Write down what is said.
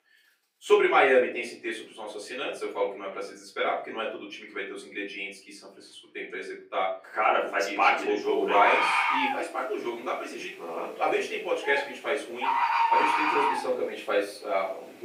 Sobre Miami, tem esse texto para os nossos assinantes. Eu falo que não é para se desesperar, porque não é todo time que vai ter os ingredientes que São Francisco tem para executar Cara, o faz que, parte que do jogo. Né? Lions, e faz parte do jogo, não dá para exigir. Ah. A gente tem podcast que a gente faz ruim, a gente tem transmissão que a gente faz uh,